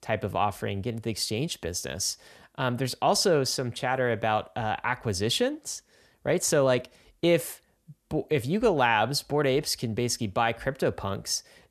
type of offering, get into the exchange business? Um, there's also some chatter about uh, acquisitions. Right. So like if if you labs, Bored Apes can basically buy CryptoPunks,